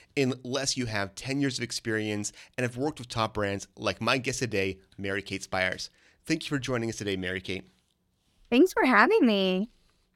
unless you have 10 years of experience and have worked with top brands like my guest today mary kate spires thank you for joining us today mary kate thanks for having me